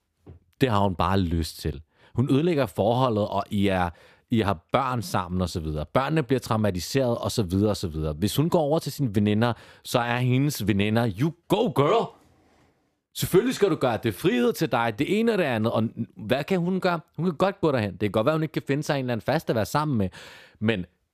det har hun bare lyst til. Hun ødelægger forholdet, og I, er, I har børn sammen, og så videre. Børnene bliver traumatiseret, og så videre. Og så videre. Hvis hun går over til sine veninder, så er hendes veninder: You go, girl! Selvfølgelig skal du gøre det. Frihed til dig, det ene og det andet. Og hvad kan hun gøre? Hun kan godt gå derhen. Det kan godt være, hun ikke kan finde sig en eller anden fast at være sammen med. Men